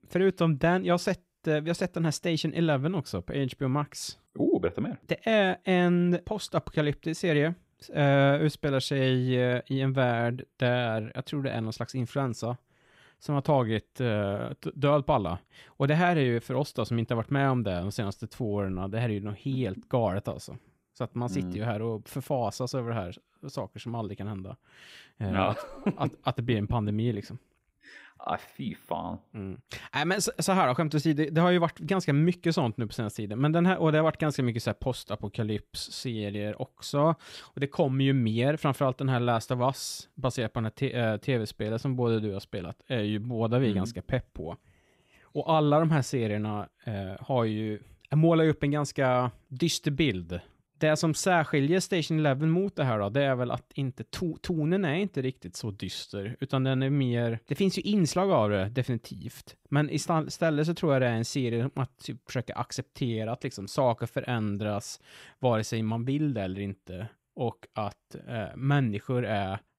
Förutom den, jag har sett, vi har sett den här Station Eleven också på HBO Max. Oh, berätta mer. Det är en postapokalyptisk serie. Uh, utspelar sig i, uh, i en värld där, jag tror det är någon slags influensa, som har tagit uh, död på alla. Och det här är ju för oss då, som inte har varit med om det de senaste två åren, det här är ju nog helt galet alltså. Så att man sitter mm. ju här och förfasas över det här, saker som aldrig kan hända. Uh, ja. att, att, att det blir en pandemi liksom ja fy fan. Nej men så, så här då, inte säga det har ju varit ganska mycket sånt nu på senaste tiden. Men den här, och det har varit ganska mycket postapokalyps-serier också. Och det kommer ju mer, framförallt den här Last of Us, baserat på den uh, tv spel som båda du, du har spelat, är ju båda vi mm. ganska pepp på. Och alla de här serierna uh, har ju, målar ju upp en ganska dyster bild. Det som särskiljer Station Eleven mot det här då, det är väl att inte to- tonen är inte riktigt så dyster, utan den är mer... Det finns ju inslag av det, definitivt. Men istället så tror jag det är en serie om att typ försöka acceptera att liksom saker förändras, vare sig man vill det eller inte. Och att eh, människor är,